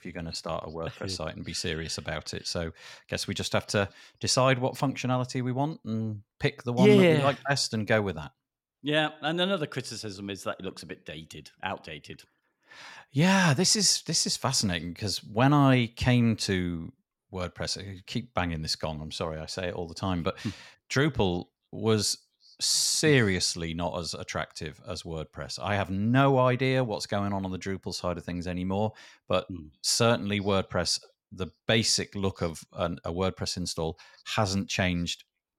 you're going to start a wordpress site and be serious about it so i guess we just have to decide what functionality we want and pick the one yeah. that we like best and go with that yeah and another criticism is that it looks a bit dated outdated yeah this is this is fascinating because when i came to wordpress I keep banging this gong i'm sorry i say it all the time but drupal was seriously not as attractive as wordpress i have no idea what's going on on the drupal side of things anymore but mm. certainly wordpress the basic look of an, a wordpress install hasn't changed